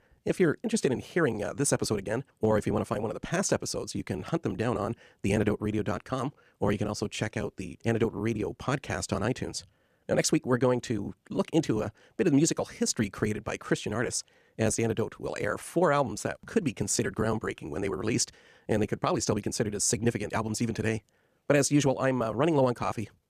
If you're interested in hearing uh, this episode again, or if you want to find one of the past episodes, you can hunt them down on theantidoteradio.com, or you can also check out the Antidote Radio podcast on iTunes. Now, next week we're going to Look into a bit of the musical history created by Christian artists, as the antidote will air four albums that could be considered groundbreaking when they were released, and they could probably still be considered as significant albums even today. But as usual, I'm uh, running low on coffee